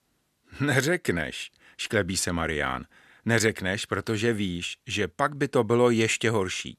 Neřekneš, šklebí se Marián. Neřekneš, protože víš, že pak by to bylo ještě horší.